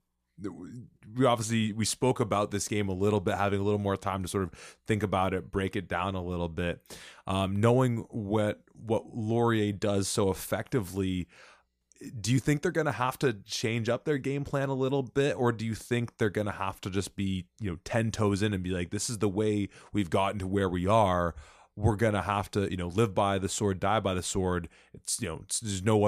we obviously we spoke about this game a little bit having a little more time to sort of think about it break it down a little bit um knowing what what laurier does so effectively do you think they're going to have to change up their game plan a little bit or do you think they're going to have to just be you know 10 toes in and be like this is the way we've gotten to where we are we're gonna have to, you know, live by the sword, die by the sword. It's, you know, it's, there's no